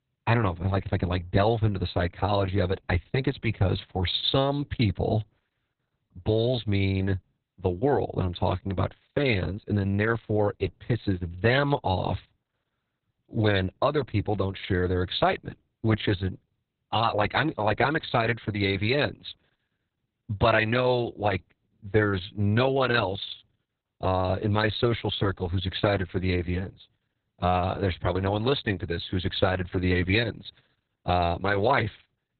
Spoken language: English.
I don't know, if I, like if I could like delve into the psychology of it. I think it's because for some people, bowls mean the world and I'm talking about fans and then therefore it pisses them off when other people don't share their excitement, which is an, uh, like, I'm like, I'm excited for the AVNs, but I know like there's no one else, uh, in my social circle who's excited for the AVNs. Uh, there's probably no one listening to this who's excited for the AVNs. Uh, my wife